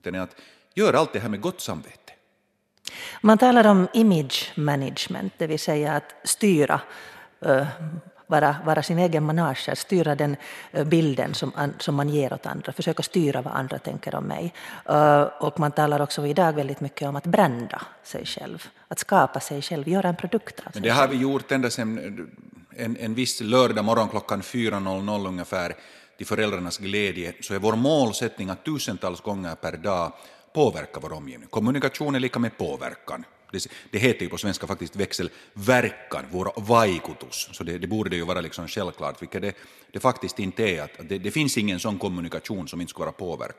är att göra allt det här med gott samvete. Man talar om image management, det vill säga att styra uh... Vara, vara sin egen manager, styra den bilden som, som man ger åt andra. Försöka styra vad andra tänker om mig. Och Man talar också idag väldigt mycket om att brända sig själv. Att skapa sig själv, göra en produkt av Men det sig Det har vi gjort ända sedan en, en, en viss lördag morgon klockan 4.00 ungefär. Till föräldrarnas glädje så är vår målsättning att tusentals gånger per dag påverka vår omgivning. Kommunikation är lika med påverkan. Det heter ju på svenska faktiskt växelverkan, våra vaikutus. Så det, det borde ju vara liksom självklart, vilket det, det faktiskt inte är. Att det, det finns ingen sån kommunikation som inte ska vara